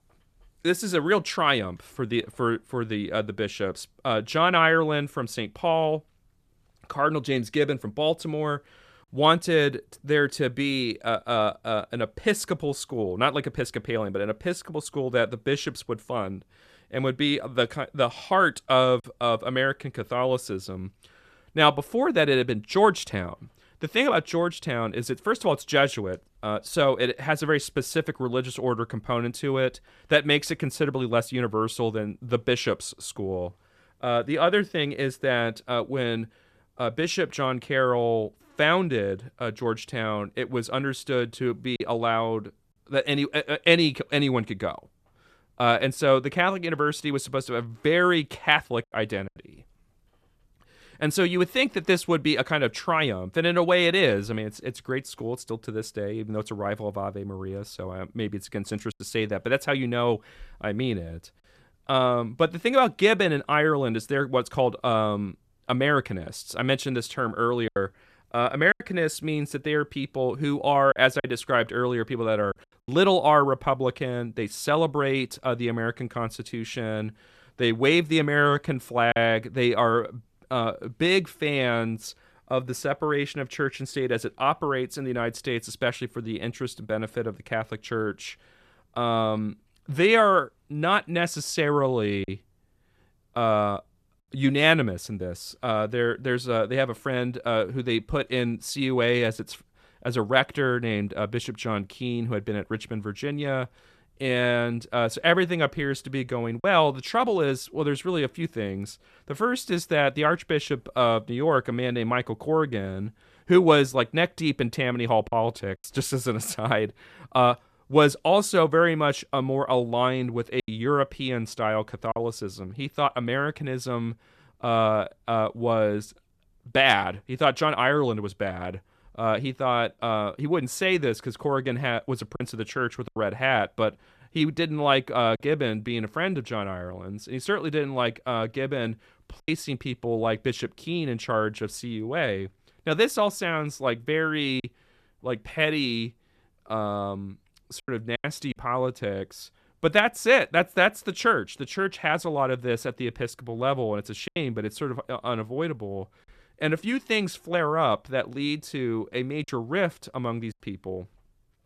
this is a real triumph for the, for, for the, uh, the bishops. Uh, John Ireland from St. Paul, Cardinal James Gibbon from Baltimore. Wanted there to be a, a, a an Episcopal school, not like Episcopalian, but an Episcopal school that the bishops would fund and would be the the heart of, of American Catholicism. Now, before that, it had been Georgetown. The thing about Georgetown is that, first of all, it's Jesuit, uh, so it has a very specific religious order component to it that makes it considerably less universal than the bishops' school. Uh, the other thing is that uh, when uh, Bishop John Carroll Founded uh, Georgetown, it was understood to be allowed that any uh, any anyone could go, uh, and so the Catholic University was supposed to have a very Catholic identity. And so you would think that this would be a kind of triumph, and in a way, it is. I mean, it's it's great school; it's still to this day, even though it's a rival of Ave Maria. So uh, maybe it's against interest to say that, but that's how you know. I mean it. Um, but the thing about Gibbon in Ireland is they're what's called um, Americanists. I mentioned this term earlier. Uh, Americanists means that they are people who are, as I described earlier, people that are little are Republican. They celebrate uh, the American Constitution. They wave the American flag. They are uh, big fans of the separation of church and state as it operates in the United States, especially for the interest and benefit of the Catholic Church. Um, they are not necessarily. Uh, unanimous in this uh there there's uh they have a friend uh, who they put in cua as its as a rector named uh, bishop john Keane who had been at richmond virginia and uh, so everything appears to be going well the trouble is well there's really a few things the first is that the archbishop of new york a man named michael corrigan who was like neck deep in tammany hall politics just as an aside uh was also very much a more aligned with a European style Catholicism. He thought Americanism uh, uh, was bad. He thought John Ireland was bad. Uh, he thought uh, he wouldn't say this because Corrigan ha- was a prince of the church with a red hat, but he didn't like uh, Gibbon being a friend of John Ireland's, and he certainly didn't like uh, Gibbon placing people like Bishop Keane in charge of CUA. Now, this all sounds like very like petty. Um, sort of nasty politics but that's it that's that's the church the church has a lot of this at the episcopal level and it's a shame but it's sort of unavoidable and a few things flare up that lead to a major rift among these people